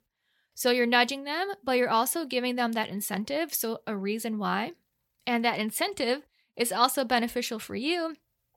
So you're nudging them, but you're also giving them that incentive. So, a reason why. And that incentive is also beneficial for you